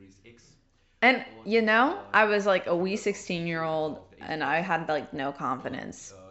And you know, I was like a wee 16 year old and I had like no confidence